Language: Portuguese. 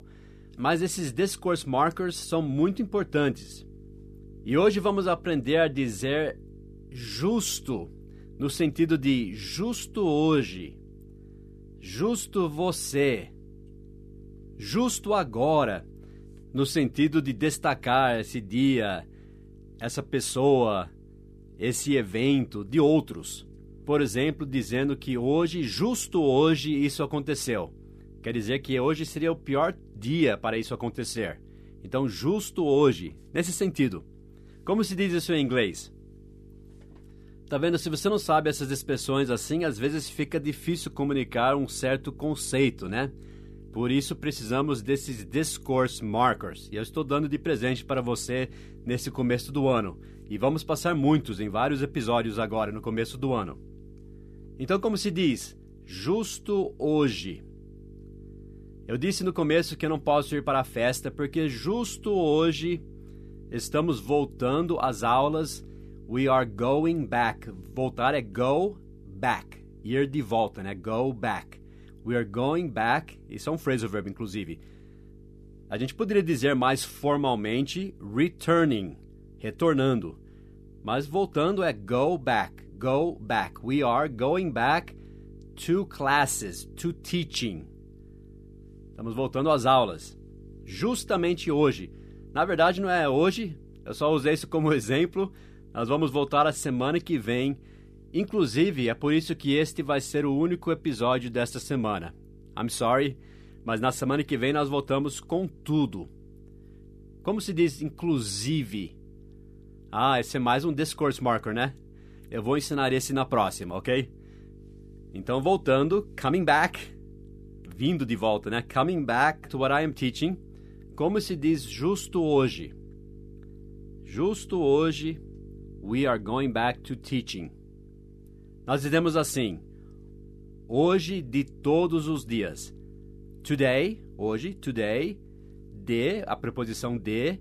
Mas esses discourse markers são muito importantes. E hoje vamos aprender a dizer justo no sentido de justo hoje. Justo você, justo agora, no sentido de destacar esse dia, essa pessoa, esse evento de outros. Por exemplo, dizendo que hoje, justo hoje, isso aconteceu. Quer dizer que hoje seria o pior dia para isso acontecer. Então, justo hoje, nesse sentido. Como se diz isso em inglês? Tá vendo? Se você não sabe essas expressões assim, às vezes fica difícil comunicar um certo conceito, né? Por isso precisamos desses discourse markers. E eu estou dando de presente para você nesse começo do ano. E vamos passar muitos, em vários episódios agora, no começo do ano. Então, como se diz? Justo hoje. Eu disse no começo que eu não posso ir para a festa, porque justo hoje estamos voltando às aulas. We are going back. Voltar é go back. Ir de volta, né? Go back. We are going back. Isso é um phrasal verb, inclusive. A gente poderia dizer mais formalmente... Returning. Retornando. Mas voltando é go back. Go back. We are going back to classes. To teaching. Estamos voltando às aulas. Justamente hoje. Na verdade, não é hoje. Eu só usei isso como exemplo... Nós vamos voltar a semana que vem. Inclusive, é por isso que este vai ser o único episódio desta semana. I'm sorry, mas na semana que vem nós voltamos com tudo. Como se diz inclusive? Ah, esse é mais um discourse marker, né? Eu vou ensinar esse na próxima, ok? Então, voltando, coming back. Vindo de volta, né? Coming back to what I am teaching. Como se diz justo hoje? Justo hoje... We are going back to teaching. Nós dizemos assim, hoje de todos os dias. Today, hoje, today, de, a preposição de,